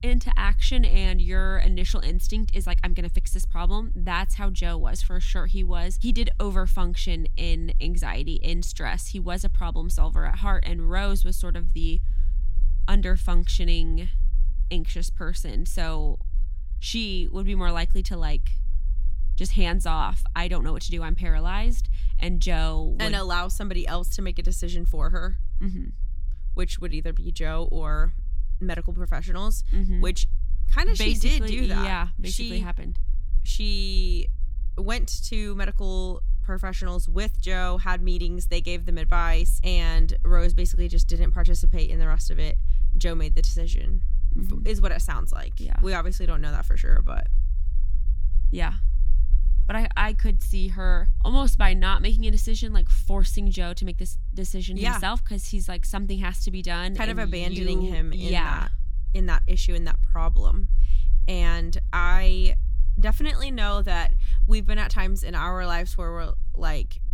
Into action, and your initial instinct is like, I'm gonna fix this problem. That's how Joe was for sure. He was, he did overfunction in anxiety, in stress. He was a problem solver at heart, and Rose was sort of the underfunctioning, anxious person. So she would be more likely to, like, just hands off, I don't know what to do, I'm paralyzed. And Joe, would- and allow somebody else to make a decision for her, mm-hmm. which would either be Joe or medical professionals mm-hmm. which kind of she did do that yeah basically she, happened she went to medical professionals with joe had meetings they gave them advice and rose basically just didn't participate in the rest of it joe made the decision mm-hmm. is what it sounds like yeah we obviously don't know that for sure but yeah but I, I could see her almost by not making a decision, like forcing Joe to make this decision yeah. himself because he's like, something has to be done. Kind and of abandoning you, him in, yeah. that, in that issue, in that problem. And I definitely know that we've been at times in our lives where we're like,